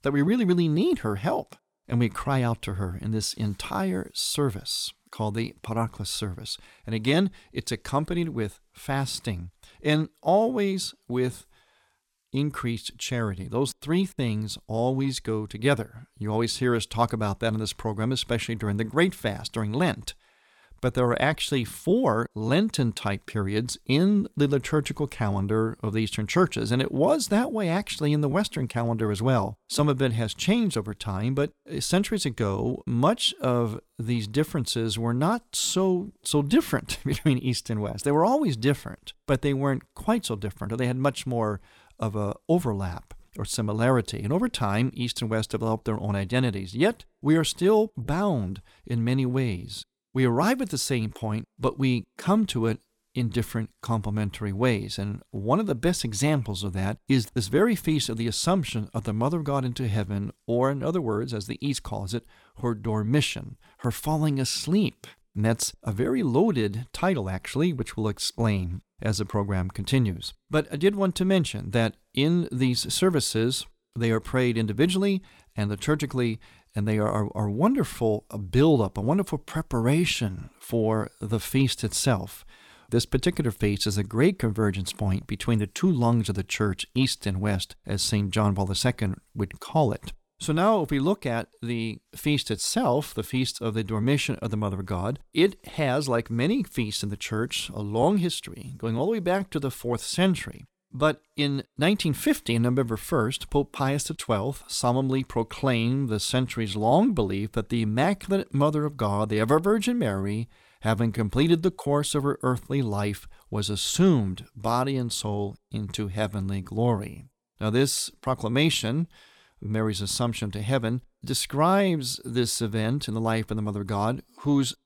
That we really, really need her help, and we cry out to her in this entire service called the Parakles service. And again, it's accompanied with fasting and always with increased charity. Those three things always go together. You always hear us talk about that in this program, especially during the Great Fast during Lent. But there were actually four Lenten type periods in the liturgical calendar of the Eastern churches. And it was that way actually in the Western calendar as well. Some of it has changed over time, but centuries ago, much of these differences were not so so different between East and West. They were always different, but they weren't quite so different, or they had much more of a overlap or similarity. And over time, East and West developed their own identities. Yet we are still bound in many ways. We arrive at the same point, but we come to it in different complementary ways. And one of the best examples of that is this very feast of the Assumption of the Mother of God into heaven, or in other words, as the East calls it, her dormition, her falling asleep. And that's a very loaded title, actually, which we'll explain as the program continues. But I did want to mention that in these services, they are prayed individually and liturgically and they are, are, are wonderful, a wonderful build up a wonderful preparation for the feast itself this particular feast is a great convergence point between the two lungs of the church east and west as saint john paul ii would call it. so now if we look at the feast itself the feast of the dormition of the mother of god it has like many feasts in the church a long history going all the way back to the fourth century. But in 1950, November 1st, Pope Pius XII solemnly proclaimed the centuries long belief that the Immaculate Mother of God, the Ever Virgin Mary, having completed the course of her earthly life, was assumed, body and soul, into heavenly glory. Now, this proclamation of Mary's Assumption to Heaven describes this event in the life of the Mother of God, whose